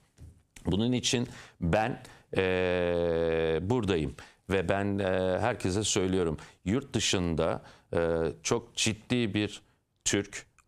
Bunun için ben e, buradayım. Ve ben e, herkese söylüyorum. Yurt dışında e, çok ciddi bir Türk,